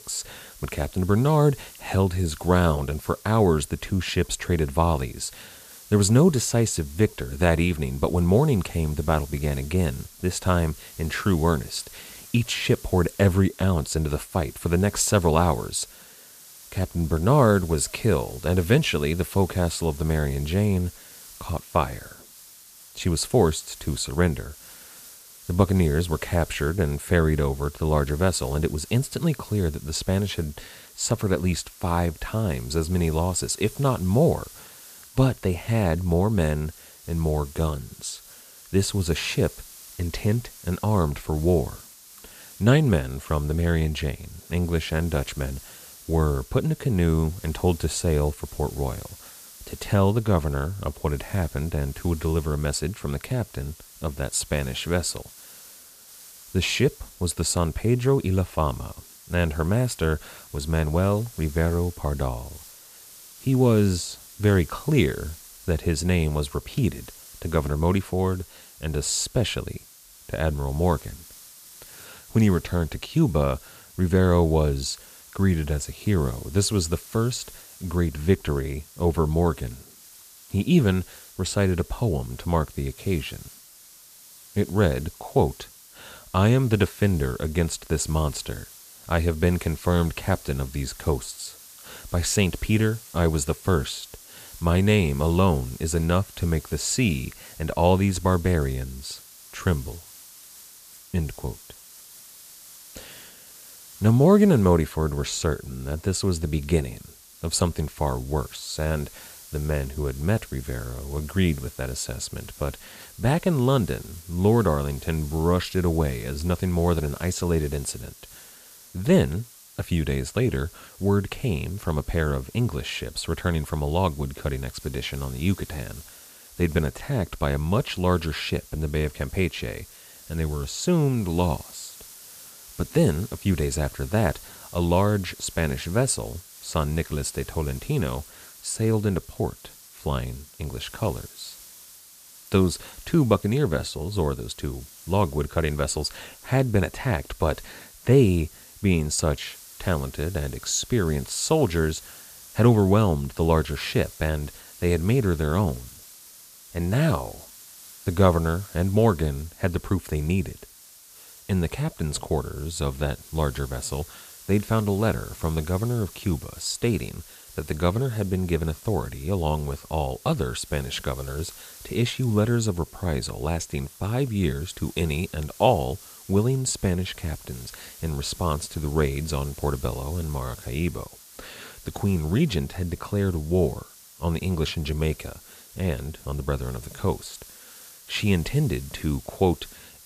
but captain bernard held his ground and for hours the two ships traded volleys there was no decisive victor that evening, but when morning came the battle began again, this time in true earnest. Each ship poured every ounce into the fight for the next several hours. Captain Bernard was killed, and eventually the forecastle of the Mary and Jane caught fire. She was forced to surrender. The buccaneers were captured and ferried over to the larger vessel, and it was instantly clear that the Spanish had suffered at least 5 times as many losses, if not more but they had more men and more guns this was a ship intent and armed for war nine men from the mary and jane english and dutchmen were put in a canoe and told to sail for port royal to tell the governor of what had happened and to deliver a message from the captain of that spanish vessel. the ship was the san pedro y la fama and her master was manuel rivero pardal he was. Very clear that his name was repeated to Governor Modiford, and especially to Admiral Morgan, when he returned to Cuba, Rivero was greeted as a hero. This was the first great victory over Morgan. He even recited a poem to mark the occasion. It read, quote, "I am the defender against this monster. I have been confirmed captain of these coasts." By saint Peter, I was the first. My name alone is enough to make the sea and all these barbarians tremble. End quote. Now Morgan and Modiford were certain that this was the beginning of something far worse, and the men who had met Rivero agreed with that assessment. But back in London, Lord Arlington brushed it away as nothing more than an isolated incident. Then, a few days later, word came from a pair of English ships returning from a logwood cutting expedition on the Yucatan. They had been attacked by a much larger ship in the Bay of Campeche, and they were assumed lost. But then, a few days after that, a large Spanish vessel, San Nicolas de Tolentino, sailed into port, flying English colors. Those two buccaneer vessels, or those two logwood cutting vessels, had been attacked, but they, being such talented and experienced soldiers had overwhelmed the larger ship and they had made her their own and now the governor and morgan had the proof they needed in the captain's quarters of that larger vessel They'd found a letter from the governor of Cuba stating that the governor had been given authority, along with all other Spanish governors, to issue letters of reprisal lasting five years to any and all willing Spanish captains in response to the raids on Portobello and Maracaibo. The Queen Regent had declared war on the English in Jamaica and on the brethren of the coast. She intended to quote.